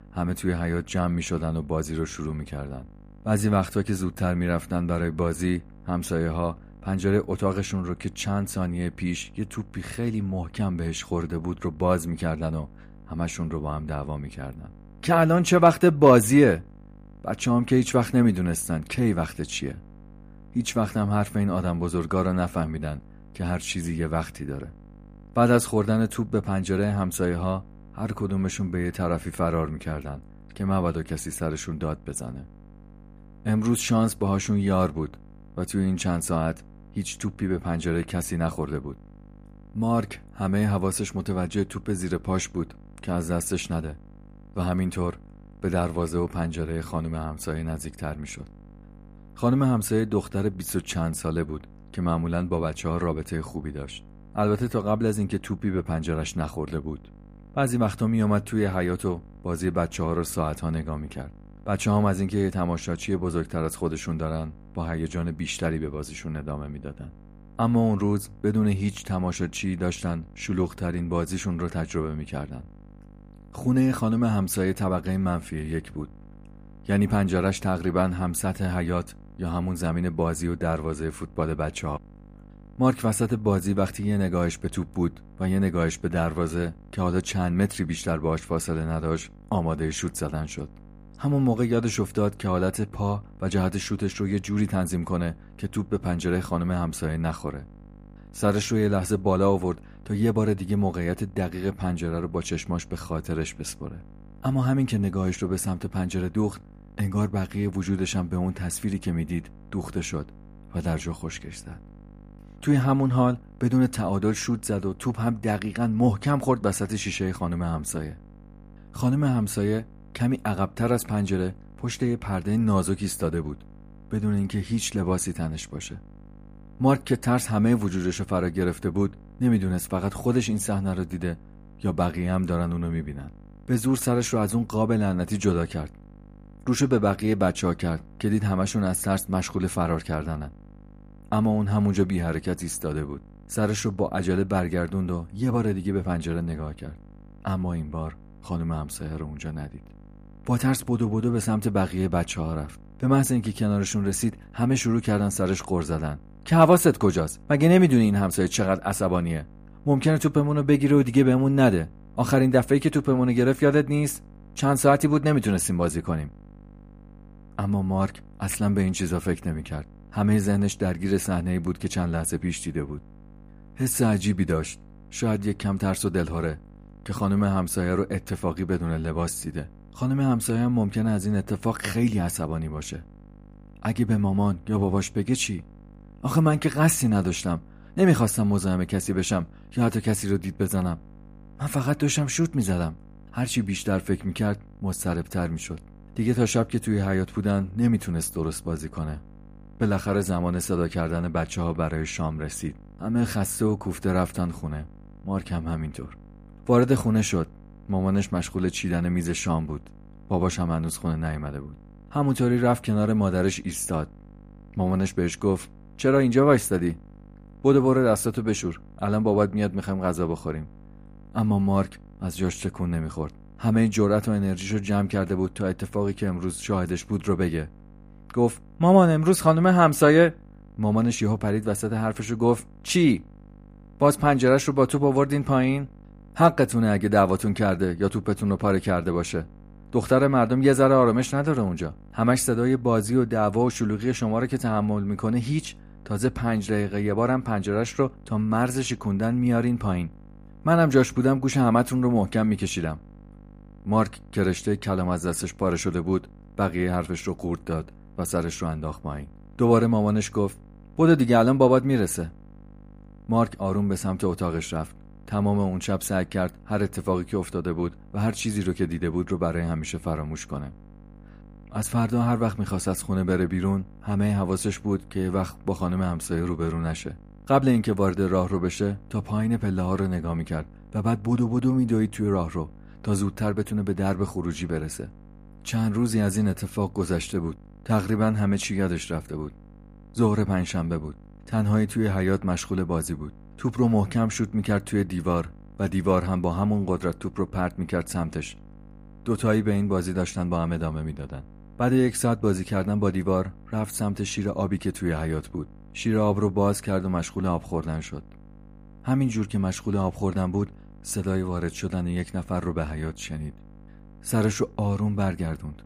همه توی حیات جمع می شدن و بازی رو شروع میکردن. بعضی وقتها که زودتر میرفتن برای بازی همسایه ها پنجره اتاقشون رو که چند ثانیه پیش یه توپی خیلی محکم بهش خورده بود رو باز میکردن و همشون رو با هم دعوا میکردن. که الان چه وقت بازیه؟ بچه هم که هیچ وقت نمیدونستن کی وقت چیه؟ هیچ وقت حرف این آدم بزرگا رو نفهمیدن که هر چیزی یه وقتی داره. بعد از خوردن توپ به پنجره همسایه ها هر کدومشون به یه طرفی فرار میکردن که مبادا کسی سرشون داد بزنه. امروز شانس باهاشون یار بود و تو این چند ساعت هیچ توپی به پنجره کسی نخورده بود. مارک همه حواسش متوجه توپ زیر پاش بود که از دستش نده و همینطور به دروازه و پنجره خانم همسایه نزدیکتر میشد. خانم همسایه دختر بیست چند ساله بود که معمولا با بچه ها رابطه خوبی داشت. البته تا قبل از اینکه توپی به پنجرش نخورده بود. بعضی وقتا می توی حیات و بازی بچه را رو ساعت نگاه میکرد بچه ها از اینکه تماشاچی بزرگتر از خودشون دارن با هیجان بیشتری به بازیشون ادامه میدادن. اما اون روز بدون هیچ تماشاچی داشتن شلوغ ترین بازیشون رو تجربه میکردن. خونه خانم همسایه طبقه منفی یک بود. یعنی پنجرش تقریبا هم حیات یا همون زمین بازی و دروازه فوتبال بچه ها. مارک وسط بازی وقتی یه نگاهش به توپ بود و یه نگاهش به دروازه که حالا چند متری بیشتر باش فاصله نداشت آماده شوت زدن شد. همون موقع یادش افتاد که حالت پا و جهت شوتش رو یه جوری تنظیم کنه که توپ به پنجره خانم همسایه نخوره. سرش رو یه لحظه بالا آورد تا یه بار دیگه موقعیت دقیق پنجره رو با چشماش به خاطرش بسپره. اما همین که نگاهش رو به سمت پنجره دوخت انگار بقیه وجودشم به اون تصویری که میدید دوخته شد و در جا خوش زد توی همون حال بدون تعادل شود زد و توپ هم دقیقا محکم خورد وسط شیشه خانم همسایه خانم همسایه کمی عقبتر از پنجره پشت پرده نازک ایستاده بود بدون اینکه هیچ لباسی تنش باشه مارک که ترس همه وجودش رو فرا گرفته بود نمیدونست فقط خودش این صحنه رو دیده یا بقیه هم دارن اونو میبینن به زور سرش رو از اون قاب لعنتی جدا کرد روش به بقیه بچه ها کرد که دید همشون از ترس مشغول فرار کردنن اما اون همونجا بی حرکت ایستاده بود سرش رو با عجله برگردوند و یه بار دیگه به پنجره نگاه کرد اما این بار خانم همسایه رو اونجا ندید با ترس بدو بدو به سمت بقیه بچه ها رفت به محض اینکه کنارشون رسید همه شروع کردن سرش غر زدن که حواست کجاست مگه نمیدونی این همسایه چقدر عصبانیه ممکنه توپمون رو بگیره و دیگه بهمون نده آخرین دفعه که توپمون گرفت یادت نیست چند ساعتی بود نمیتونستیم بازی کنیم اما مارک اصلا به این چیزا فکر نمی کرد. همه ذهنش درگیر صحنه بود که چند لحظه پیش دیده بود. حس عجیبی داشت. شاید یک کم ترس و دلهاره که خانم همسایه رو اتفاقی بدون لباس دیده. خانم همسایه هم ممکن از این اتفاق خیلی عصبانی باشه. اگه به مامان یا باباش بگه چی؟ آخه من که قصدی نداشتم. نمیخواستم مزاحم کسی بشم یا حتی کسی رو دید بزنم. من فقط داشتم شوت میزدم. هر چی بیشتر فکر میکرد مضطربتر میشد. دیگه تا شب که توی حیات بودن نمیتونست درست بازی کنه. بالاخره زمان صدا کردن بچه ها برای شام رسید. همه خسته و کوفته رفتن خونه. مارک هم همینطور. وارد خونه شد. مامانش مشغول چیدن میز شام بود. باباش هم هنوز خونه نیامده بود. همونطوری رفت کنار مادرش ایستاد. مامانش بهش گفت: چرا اینجا وایستادی؟ برو بره دستاتو بشور الان بابات میاد میخوایم غذا بخوریم اما مارک از جاش تکون نمیخورد همه جرأت و انرژیش رو جمع کرده بود تا اتفاقی که امروز شاهدش بود رو بگه گفت مامان امروز خانم همسایه مامانش یهو پرید وسط حرفش رو گفت چی باز پنجرش رو با تو باوردین پایین حقتونه اگه دعواتون کرده یا توپتون رو پاره کرده باشه دختر مردم یه ذره آرامش نداره اونجا همش صدای بازی و دعوا و شلوغی شما رو که تحمل میکنه هیچ تازه پنج دقیقه بارم پنجرش رو تا مرز کندن میارین پایین منم جاش بودم گوش همتون رو محکم میکشیدم مارک کرشته کلم از دستش پاره شده بود بقیه حرفش رو قورت داد و سرش رو انداخت پایین دوباره مامانش گفت بود دیگه الان بابات میرسه مارک آروم به سمت اتاقش رفت تمام اون شب سعی کرد هر اتفاقی که افتاده بود و هر چیزی رو که دیده بود رو برای همیشه فراموش کنه از فردا هر وقت میخواست از خونه بره بیرون همه حواسش بود که یه وقت با خانم همسایه روبرو نشه قبل اینکه وارد راه رو بشه تا پایین پله ها رو نگاه میکرد و بعد بود بودو میدوید توی راه رو تا زودتر بتونه به درب خروجی برسه. چند روزی از این اتفاق گذشته بود. تقریبا همه چی یادش رفته بود. ظهر پنجشنبه بود. تنهایی توی حیات مشغول بازی بود. توپ رو محکم شوت میکرد توی دیوار و دیوار هم با همون قدرت توپ رو پرت میکرد سمتش. دوتایی به این بازی داشتن با هم ادامه میدادن. بعد یک ساعت بازی کردن با دیوار رفت سمت شیر آبی که توی حیات بود. شیر آب رو باز کرد و مشغول آب خوردن شد. همین جور که مشغول آب خوردن بود، صدای وارد شدن یک نفر رو به حیات شنید سرش رو آروم برگردوند